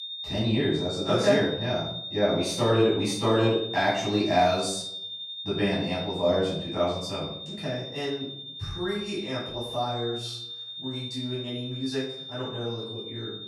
10 years as of this okay. year. Yeah. Yeah, we started we started actually as the band Amplifiers in 2007. Okay. And Pre amplifiers, were you doing any music? I don't know like what your